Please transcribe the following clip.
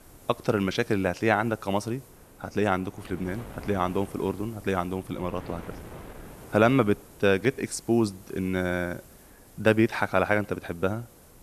اكتر المشاكل اللي هتلاقيها عندك كمصري هتلاقيها عندكم في لبنان، هتلاقيها عندهم في الاردن، هتلاقيها عندهم في الامارات وهكذا. فلما بتجيت اكسبوزد ان ده بيضحك على حاجه انت بتحبها،